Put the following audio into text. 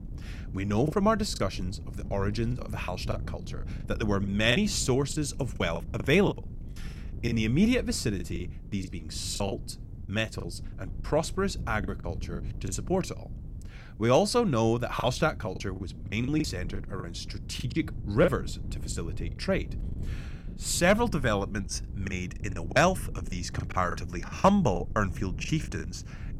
We know from our discussions of the origins of the Hallstatt culture that there were many sources of wealth available. In the immediate vicinity, these being salt, Metals and prosperous agriculture to support it all. We also know that Hallstatt culture was mainly centered around strategic rivers to facilitate trade. Several developments made in the wealth of these comparatively humble Urnfield chieftains